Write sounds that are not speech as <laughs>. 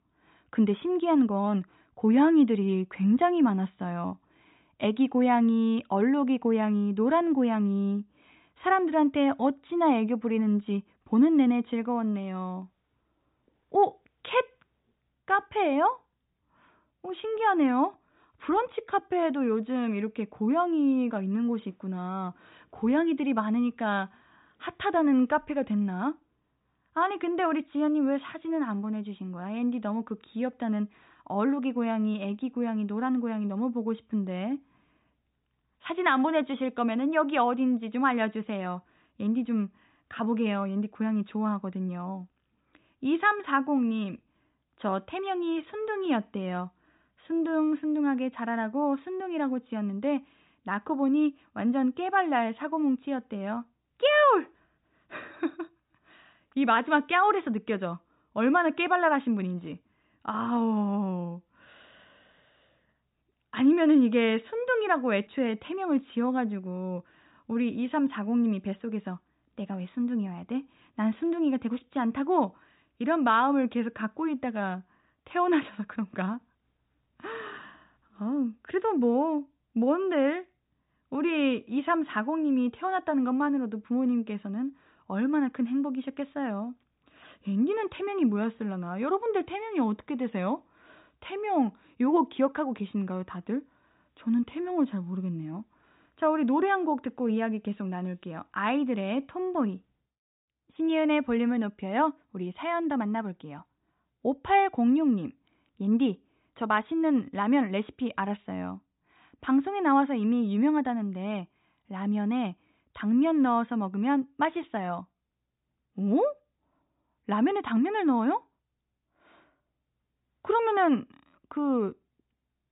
근데 신기한 건 고양이들이 굉장히 많았어요. 애기 고양이, 얼룩이 고양이, 노란 고양이 사람들한테 어찌나 애교 부리는지 보는 내내 즐거웠네요. 오, 캣 카페예요? 오, 신기하네요. 브런치 카페에도 요즘 이렇게 고양이가 있는 곳이 있구나. 고양이들이 많으니까 핫하다는 카페가 됐나? 아니, 근데 우리 지연님왜 사진은 안 보내주신 거야? 앤디 너무 그 귀엽다는. 얼룩이 고양이, 애기 고양이, 노란 고양이 너무 보고 싶은데 사진 안 보내주실 거면 은 여기 어딘지 좀 알려주세요. 앤디 좀 가보게요. 앤디 고양이 좋아하거든요. 2340님, 저 태명이 순둥이였대요. 순둥, 순둥하게 자라라고 순둥이라고 지었는데 낳고 보니 완전 깨발랄 사고뭉치였대요. 깨울! <laughs> 이 마지막 깨울에서 느껴져. 얼마나 깨발랄하신 분인지. 아우. 아니면은 이게 순둥이라고 애초에 태명을 지어가지고, 우리 2340님이 뱃속에서, 내가 왜 순둥이어야 돼? 난 순둥이가 되고 싶지 않다고! 이런 마음을 계속 갖고 있다가 태어나셔서 그런가? 그래도 뭐, 뭔들 우리 2340님이 태어났다는 것만으로도 부모님께서는 얼마나 큰 행복이셨겠어요? 앤디는 태명이 뭐였을라나? 여러분들 태명이 어떻게 되세요? 태명, 요거 기억하고 계신가요, 다들? 저는 태명을 잘 모르겠네요. 자, 우리 노래 한곡 듣고 이야기 계속 나눌게요. 아이들의 톰보이. 신이은의 볼륨을 높여요. 우리 사연도 만나볼게요. 5806님, 앤디, 저 맛있는 라면 레시피 알았어요. 방송에 나와서 이미 유명하다는데, 라면에 당면 넣어서 먹으면 맛있어요. 오? 라면에 당면을 넣어요? 그러면은 그